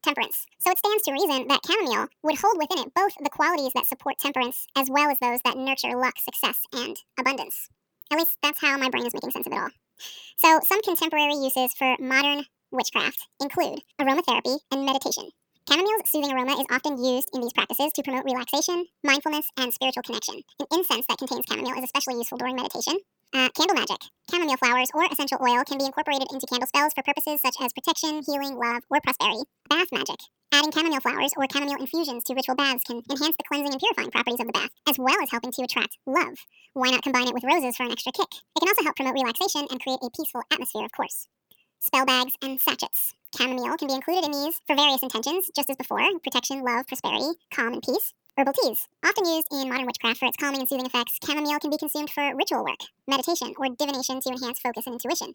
temperance. So it stands to reason that chamomile would hold within it both the qualities that support temperance as well as those that nurture luck, success, and abundance. At least that's how my brain is making sense of it all. So, some contemporary uses for modern witchcraft include aromatherapy and meditation. Chamomile's soothing aroma is often used in these practices to promote relaxation, mindfulness, and spiritual connection. An incense that contains chamomile is especially useful during meditation. Uh, candle magic. Chamomile flowers or essential oil can be incorporated into candle spells for purposes such as protection, healing, love, or prosperity. Bath magic. Adding chamomile flowers or chamomile infusions to ritual baths can enhance the cleansing and purifying properties of the bath, as well as helping to attract love. Why not combine it with roses for an extra kick? It can also help promote relaxation and create a peaceful atmosphere, of course spell bags and sachets. Chamomile can be included in these for various intentions, just as before, protection, love, prosperity, calm and peace. Herbal teas, often used in modern witchcraft for its calming and soothing effects, chamomile can be consumed for ritual work, meditation, or divination to enhance focus and intuition.